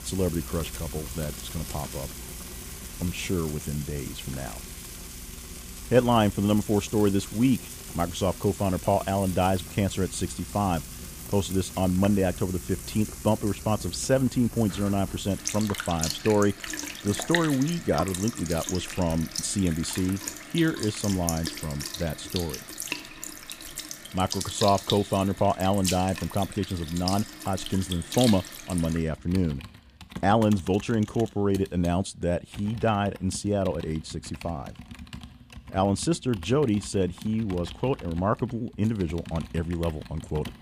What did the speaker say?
celebrity crush couple that's going to pop up, I'm sure, within days from now. Headline for the number four story this week Microsoft co founder Paul Allen dies of cancer at 65. Posted this on Monday, October the 15th. Bump a response of 17.09% from the five story. The story we got or the link we got was from CNBC. Here is some lines from that story. Microsoft co founder Paul Allen died from complications of non Hodgkin's lymphoma on Monday afternoon. Allen's Vulture Incorporated announced that he died in Seattle at age sixty five. Allen's sister Jody said he was quote a remarkable individual on every level, unquote.